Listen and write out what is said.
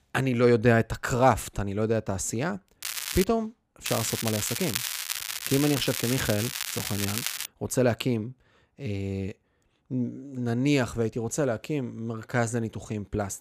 אני לא יודע את הקראפט, אני לא יודע את העשייה, פתאום אפשר לעשות מלא עסקים. כי אם אני עכשיו כמיכאל, לצורך העניין, רוצה להקים... אה, נניח והייתי רוצה להקים מרכז לניתוחים